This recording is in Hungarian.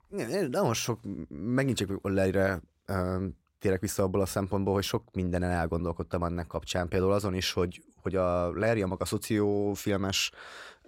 de, de most sok, megint csak olajra térek vissza abból a szempontból, hogy sok minden elgondolkodtam annak kapcsán. Például azon is, hogy, hogy a Larry a maga szociófilmes